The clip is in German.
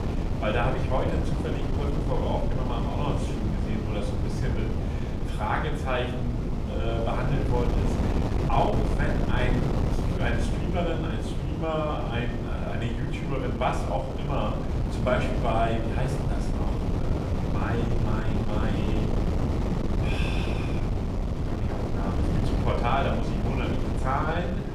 weil da habe ich heute zufällig, kurz bevor wir aufgenommen haben, auch noch einen Stream gesehen, wo das so ein bisschen mit Fragezeichen äh, behandelt worden ist. Auch wenn ein, eine Streamerin, ein Streamer, ein, eine YouTuberin, was auch immer, zum Beispiel bei, wie heißt denn das noch? Äh, Mai, Mai, Mai. Oh. Ich komme auf den Namen. Es gibt so ein Portal, da muss ich monatlich bezahlen. Äh,